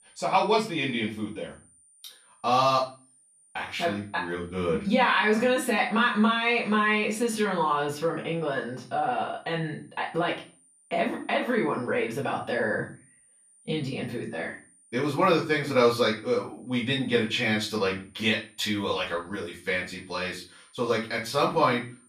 So, how was the Indian food there? Uh actually real good. Yeah, I was going to say my my my sister-in-law is from England, uh and I, like ev- everyone raves about their Indian food there. It was one of the things that I was like uh, we didn't get a chance to like get to a, like a really fancy place. So like at some point